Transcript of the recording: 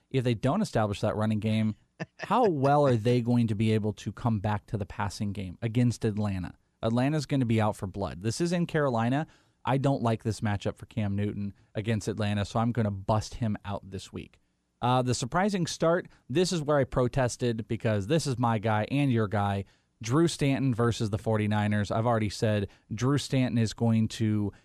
if they don't establish that running game how well are they going to be able to come back to the passing game against atlanta atlanta's going to be out for blood this is in carolina i don't like this matchup for cam newton against atlanta so i'm going to bust him out this week uh, the surprising start this is where i protested because this is my guy and your guy drew stanton versus the 49ers i've already said drew stanton is going to